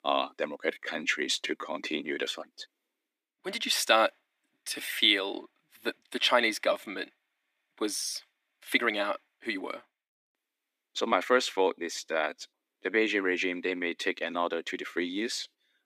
uh, democratic countries to continue the fight. When did you start to feel that the Chinese government was figuring out who you were? So, my first thought is that the Beijing regime, they may take another two to three years